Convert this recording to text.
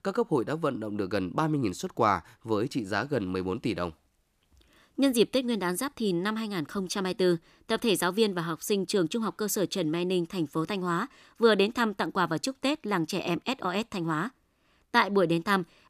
các cấp hội đã vận động được gần 30.000 suất quà với trị giá gần 14 tỷ đồng. Nhân dịp Tết Nguyên đán Giáp Thìn năm 2024, tập thể giáo viên và học sinh trường Trung học cơ sở Trần Mai Ninh thành phố Thanh Hóa vừa đến thăm tặng quà và chúc Tết làng trẻ em SOS Thanh Hóa. Tại buổi đến thăm,